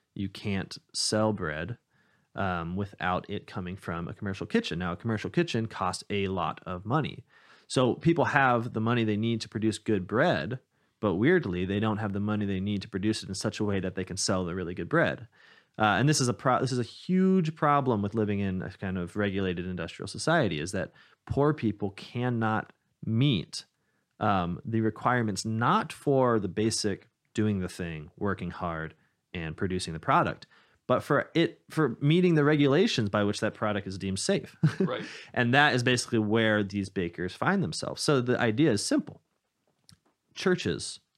you can't sell bread um, without it coming from a commercial kitchen. Now a commercial kitchen costs a lot of money. So people have the money they need to produce good bread, but weirdly, they don't have the money they need to produce it in such a way that they can sell the really good bread. Uh, and this is a pro- this is a huge problem with living in a kind of regulated industrial society is that poor people cannot meet um, the requirements not for the basic doing the thing, working hard, and producing the product but for it for meeting the regulations by which that product is deemed safe right and that is basically where these bakers find themselves so the idea is simple churches